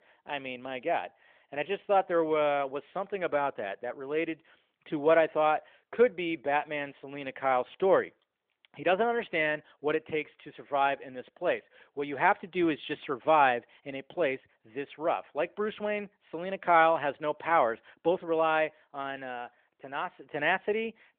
I mean, my God. And I just thought there was something about that that related to what I thought could be Batman Selina Kyle's story. He doesn't understand what it takes to survive in this place. What you have to do is just survive in a place this rough. Like Bruce Wayne, Selina Kyle has no powers, both rely on. Uh, Tenacity,